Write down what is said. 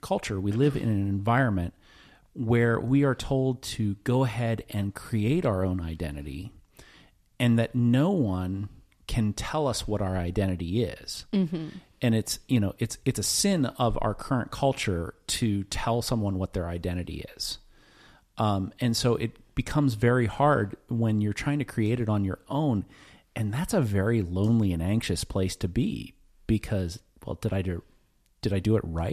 culture we live in an environment where we are told to go ahead and create our own identity. And that no one can tell us what our identity is, mm-hmm. and it's you know it's it's a sin of our current culture to tell someone what their identity is, um, and so it becomes very hard when you're trying to create it on your own, and that's a very lonely and anxious place to be because well did I do did I do it